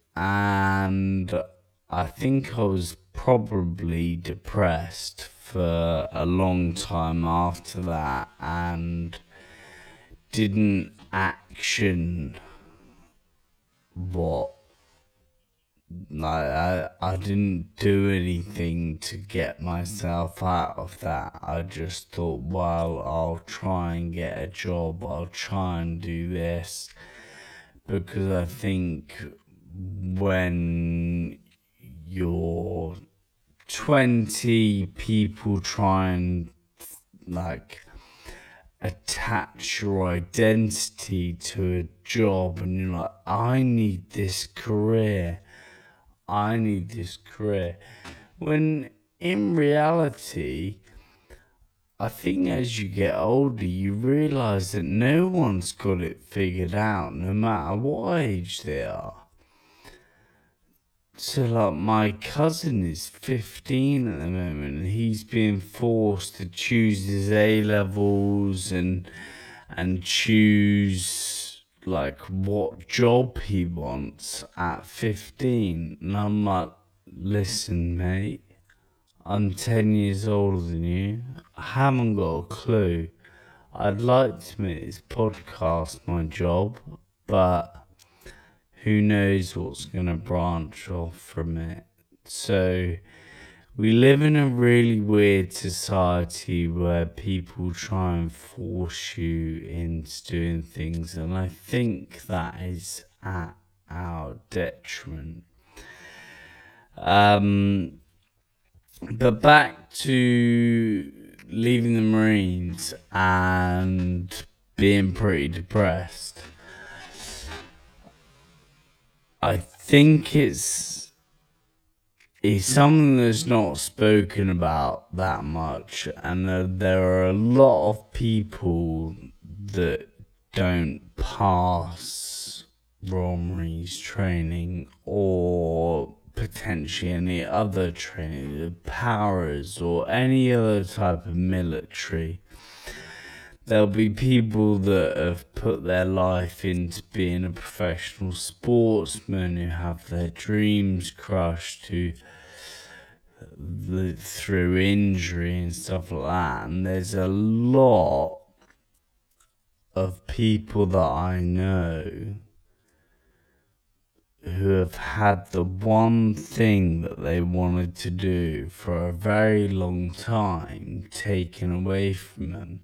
and I think I was probably depressed for a long time after that and didn't action what I I didn't do anything to get myself out of that. I just thought well I'll try and get a job. I'll try and do this because I think when you're 20 people try and like attach your identity to a job and you're like I need this career, I need this career. When in reality I think as you get older you realize that no one's got it figured out no matter what age they are. So like my cousin is 15 at the moment and he's being forced to choose his A-levels and, and choose like what job he wants at 15. And I'm like, listen, mate, I'm 10 years older than you. I haven't got a clue. I'd like to make this podcast my job, but who knows what's gonna branch off from it. So we live in a really weird society where people try and force you into doing things. And I think that is at our detriment. Um, but back to leaving the Marines and being pretty depressed. I think it's, it's something that's not spoken about that much. And there are a lot of people that don't pass Royal Marines training or potentially any other training, the Powers or any other type of military. There'll be people that have put their life into being a professional sportsman who have their dreams crushed to, through injury and stuff like that. And there's a lot of people that I know who have had the one thing that they wanted to do for a very long time taken away from them.